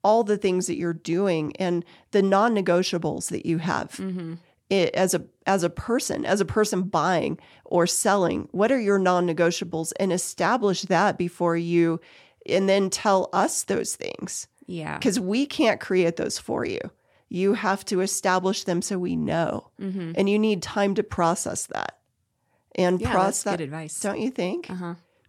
all the things that you're doing and the non negotiables that you have. Mm-hmm. As a as a person, as a person buying or selling, what are your non negotiables? And establish that before you, and then tell us those things. Yeah, because we can't create those for you. You have to establish them so we know, Mm -hmm. and you need time to process that and process that advice. Don't you think? Uh